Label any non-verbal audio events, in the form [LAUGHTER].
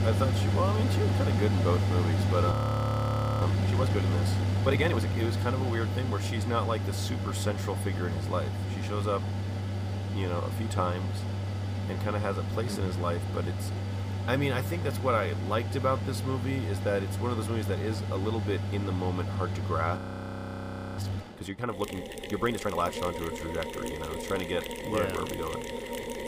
i thought she well i mean she was kind of good in both movies but um she was good in this but again it was a, it was kind of a weird thing where she's not like the super central figure in his life she shows up you know a few times and kind of has a place [LAUGHS] in his life but it's i mean i think that's what i liked about this movie is that it's one of those movies that is a little bit in the moment hard to grasp because you're kind of looking your brain is trying to latch onto a trajectory. You know, it's trying to get where, yeah. where are we going?